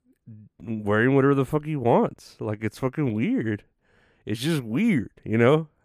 wearing whatever the fuck he wants? Like, it's fucking weird. It's just weird, you know?